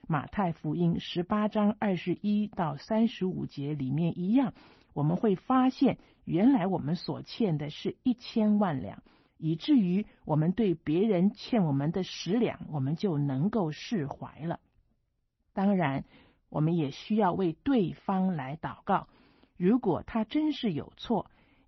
马太福音》十八章二十一到三十五节里面一样，我们会发现，原来我们所欠的是一千万两，以至于我们对别人欠我们的十两，我们就能够释怀了。当然，我们也需要为对方来祷告。如果他真是有错